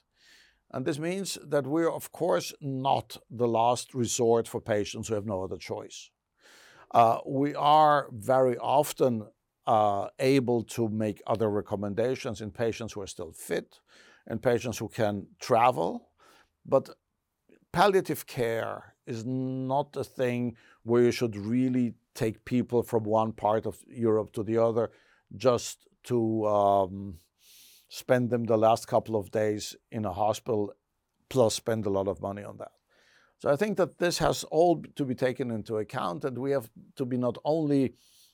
And this means that we are, of course, not the last resort for patients who have no other choice. Uh, we are very often uh, able to make other recommendations in patients who are still fit and patients who can travel, but palliative care. Is not a thing where you should really take people from one part of Europe to the other just to um, spend them the last couple of days in a hospital, plus spend a lot of money on that. So I think that this has all to be taken into account, and we have to be not only